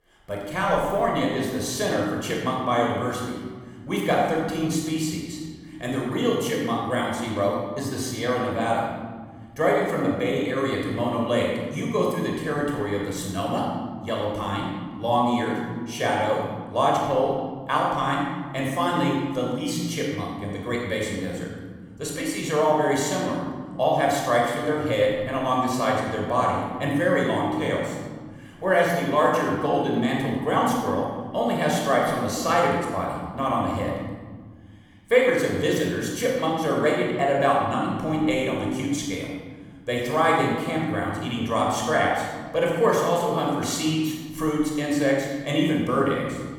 But California is the center for chipmunk biodiversity. We've got 13 species, and the real chipmunk ground zero is the Sierra Nevada. Driving from the Bay Area to Mono Lake, you go through the territory of the Sonoma, Yellow Pine, Long Eared, Shadow, Lodgepole, Alpine, and finally the least chipmunk in the great basin desert the species are all very similar all have stripes through their head and along the sides of their body and very long tails whereas the larger golden mantled ground squirrel only has stripes on the side of its body not on the head. favors of visitors chipmunks are rated at about nine point eight on the cute scale they thrive in campgrounds eating dropped scraps but of course also hunt for seeds fruits insects and even bird eggs.